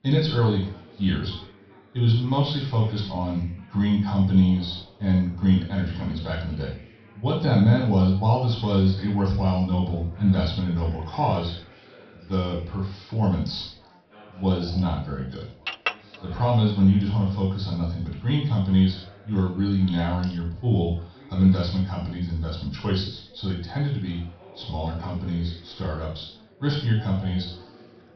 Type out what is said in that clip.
In its early years, it was mostly focused on green companies and green energy companies back in the day. What that meant was while this was a worthwhile, noble investment and noble cause, the performance was not very good. The problem is when you just want to focus on nothing but green companies, you are really narrowing your pool of investment companies, investment choices. So they tended to be smaller companies, startups riskier companies